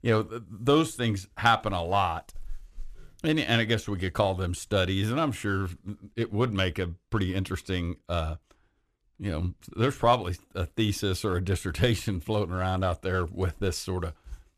you know th- those things happen a lot and, and i guess we could call them studies and i'm sure it would make a pretty interesting uh, you know there's probably a thesis or a dissertation floating around out there with this sort of